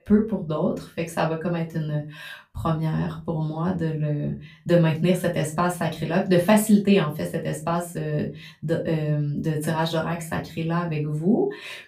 peu pour d'autres. Fait que ça va comme être une première pour moi de, le, de maintenir cet espace sacré-là, de faciliter en fait cet espace de, de, de tirage d'oracle sacré-là avec vous.